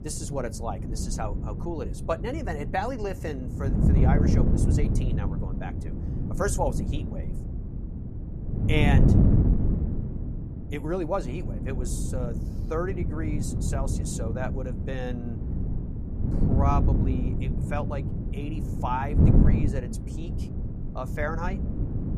This is what it's like, and this is how how cool it is. But in any event, at Ballyliffin for for the Irish Open, this was eighteen. Now we're going back to. Uh, first of all, it was a heat wave. And it really was a heat wave. It was uh, thirty degrees Celsius, so that would have been probably it felt like eighty five degrees at its peak of Fahrenheit.